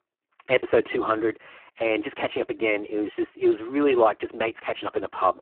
Episode two hundred, and just catching up again. It was just, it was really like just mates catching up in a pub.